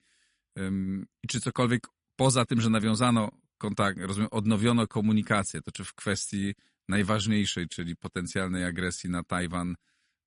ym, i czy cokolwiek poza tym, że nawiązano kontakt, rozumiem, odnowiono komunikację, to czy w kwestii najważniejszej, czyli potencjalnej agresji na Tajwan, ym,